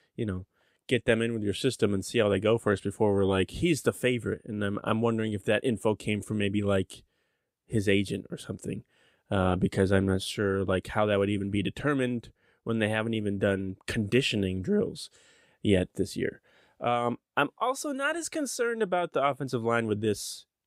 you know, get them in with your system and see how they go first before we're like, he's the favorite. And I'm, I'm wondering if that info came from maybe like his agent or something, uh, because I'm not sure like how that would even be determined when they haven't even done conditioning drills yet this year. Um, I'm also not as concerned about the offensive line with this